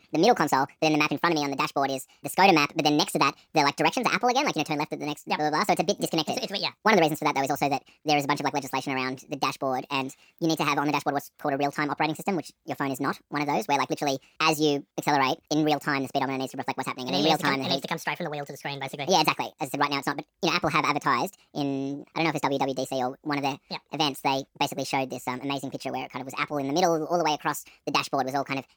the middle console, but then the map in front of me on the dashboard is the SCODA map. But then next to that, the like directions are Apple again. Like you know, turn left at the next yep. blah blah blah. So it's a bit disconnected. It's, it's weird, yeah. One of the reasons for that though is also that there is a bunch of like legislation around the dashboard, and you need to have on the dashboard what's called a real time operating system, which your phone is not. One of those where like literally as you accelerate in real time the speedometer needs to reflect what's happening and and in real time come, it needs he- to come straight from the wheel to the screen basically yeah exactly as i said right now it's not but you know apple have advertised in i don't know if it's wwdc or one of their yep. events they basically showed this um, amazing picture where it kind of was apple in the middle all the way across the dashboard was all kind of